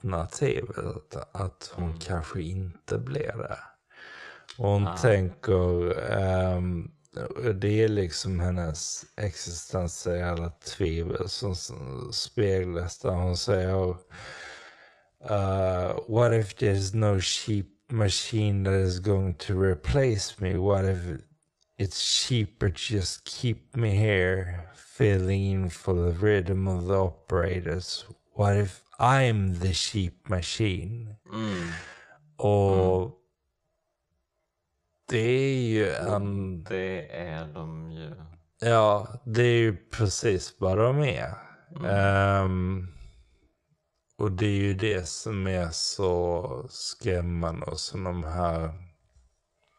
att, att hon mm. kanske inte blir det. Hon ah. tänker, um, och det är liksom hennes existentiella alla tvivel som speglas, där hon säger, oh, uh, What if there's no sheep machine that is going to replace me? What if it's cheaper to just keep me here, filling in for the rhythm of the operators? What if I'm the sheep machine? Mm. Och, mm. Det är ju en, och det är de ju. Ja, det är ju precis vad de är. Mm. Um, och det är ju det som är så skrämmande och som,